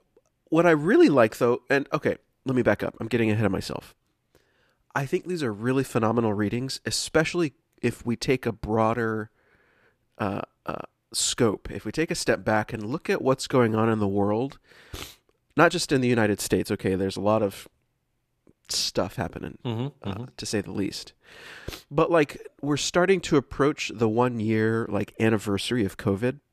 what i really like though and okay let me back up i'm getting ahead of myself i think these are really phenomenal readings especially if we take a broader uh, uh, scope if we take a step back and look at what's going on in the world not just in the united states okay there's a lot of stuff happening mm-hmm, uh, mm-hmm. to say the least but like we're starting to approach the one year like anniversary of covid